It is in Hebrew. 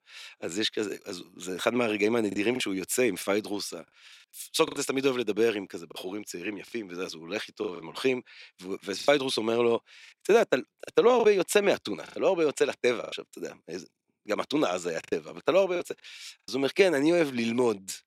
אז יש כזה, אז זה אחד מהרגעים הנדירים שהוא יוצא עם פיידרוס. סוקרטס תמיד אוהב לדבר עם כזה בחורים צעירים יפים, וזה, אז הוא הולך איתו והם הולכים, ו, ופיידרוס אומר לו, אתה יודע, אתה לא הרבה יוצא מאתונה, אתה לא הרבה יוצא לטבע עכשיו, אתה יודע. גם אתונה אז היה טבע, אבל אתה לא הרבה יוצא. אז הוא אומר, כן, אני אוהב ללמוד,